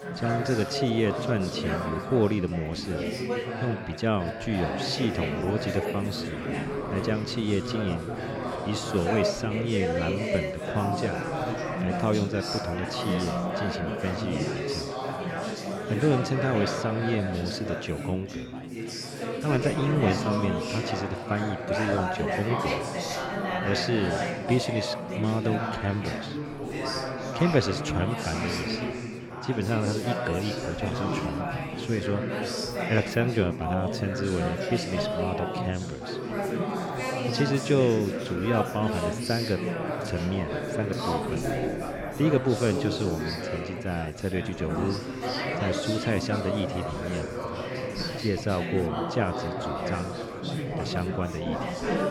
将这个企业赚钱与获利的模式，用比较具有系统逻辑的方式。来将企业经营以所谓商业蓝本的框架来套用在不同的企业进行分析与比较。很多人称它为商业模式的九宫格。当然，在英文上面，它其实的翻译不是一种九宫格，而是 business model canvas。canvas 是船帆的意思，基本上它是一格一格，就好像船帆。所以说，Alexandra 把它称之为 business model canvas。那其实就主要包含了三个层面、三个部分。第一个部分就是我们曾经在策略居酒屋、在蔬菜箱的议题里面介绍过价值主张的相关的议题